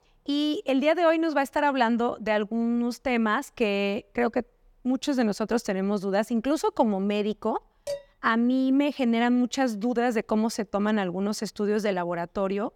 y el día de hoy nos va a estar hablando de algunos temas que creo que muchos de nosotros tenemos dudas, incluso como médico. A mí me generan muchas dudas de cómo se toman algunos estudios de laboratorio